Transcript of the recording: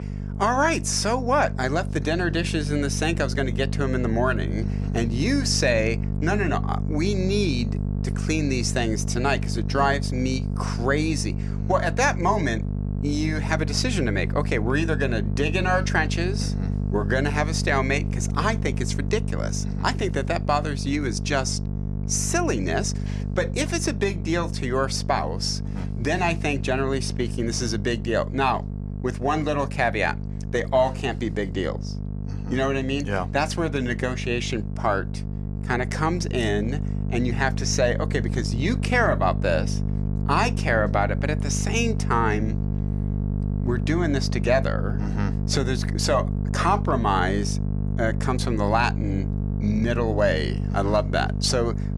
"All right, so what? I left the dinner dishes in the sink. I was going to get to them in the morning." Mm-hmm. And you say, "No, no, no. We need to clean these things tonight because it drives mm-hmm. me crazy." Mm-hmm. Well, at that moment, you have a decision to make. Okay, we're either going to dig in our trenches, mm-hmm. we're going to have a stalemate cuz I think it's ridiculous. Mm-hmm. I think that that bothers you is just silliness, but if it's a big deal to your spouse, mm-hmm. then I think generally speaking this is a big deal. Now, with one little caveat, they all can't be big deals. Mm-hmm. You know what I mean? Yeah. That's where the negotiation part kind of comes in and you have to say, "Okay, because you care about this, I care about it, but at the same time, we're doing this together mm-hmm. so there's so compromise uh, comes from the latin middle way mm-hmm. i love that so